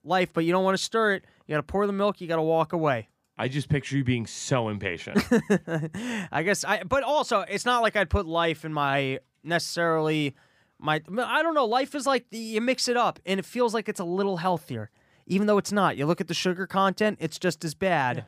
Life, but you don't want to stir it. You got to pour the milk. You got to walk away. I just picture you being so impatient. I guess I. But also, it's not like I'd put life in my necessarily. My I don't know. Life is like the, you mix it up, and it feels like it's a little healthier, even though it's not. You look at the sugar content; it's just as bad.